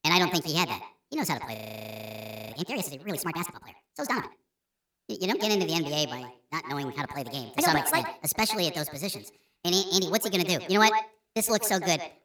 and i don't think he had that he knows how to play the game darius is a really smart basketball player so is donovan you, you don't get into the nba by not knowing how to play the game to I some know, extent like, especially at those positions and andy what's he going to do you know what this looks so good